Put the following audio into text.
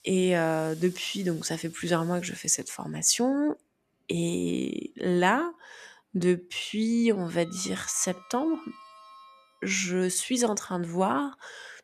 Et euh, depuis, donc ça fait plusieurs mois que je fais cette formation, et là, depuis, on va dire septembre, je suis en train de voir